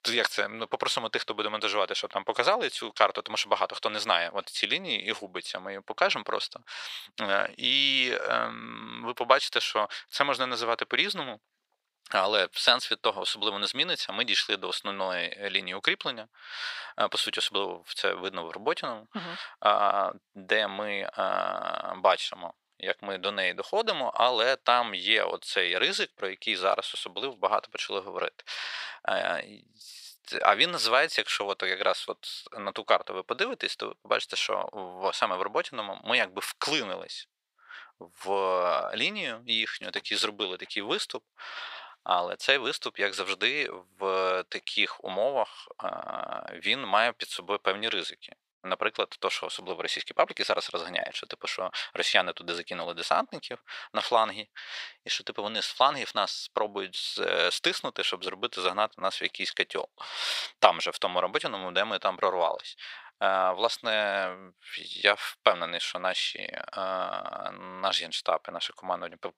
як це? Ми попросимо тих, хто буде монтажувати, щоб там показали цю карту, тому що багато хто не знає, от ці лінії і губиться, ми її покажемо просто, і ви побачите, що це можна називати по-різному, але сенс від того особливо не зміниться. Ми дійшли до основної лінії укріплення. По суті, особливо це видно в роботі, де ми бачимо. Як ми до неї доходимо, але там є оцей ризик, про який зараз особливо багато почали говорити. А він називається, якщо от якраз от на ту карту ви подивитесь, то ви бачите, що в, саме в Роботіному ми якби вклинились в лінію їхню, так зробили такий виступ. Але цей виступ, як завжди, в таких умовах він має під собою певні ризики. Наприклад, то, що особливо російські пабліки зараз розганяють, що типу, що росіяни туди закинули десантників на фланги, і що типу вони з флангів нас спробують стиснути, щоб зробити загнати нас в якийсь котьо там же, в тому роботі, де ми там прорвались. Власне, я впевнений, що наші генштаб і наша командування